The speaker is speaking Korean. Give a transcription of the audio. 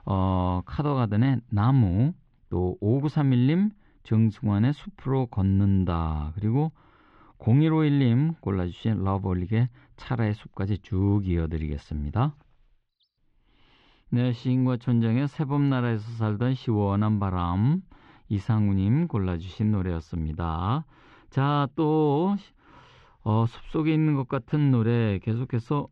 어, 카더가든의 나무 또 5931님 정승환의 숲으로 걷는다 그리고 0151님 골라주신 러브홀릭의 차라의 숲까지 쭉 이어드리겠습니다. 네, 시인과 천장의 새범나라에서 살던 시원한 바람 이상우님 골라주신 노래였습니다. 자또어 숲속에 있는 것 같은 노래 계속해서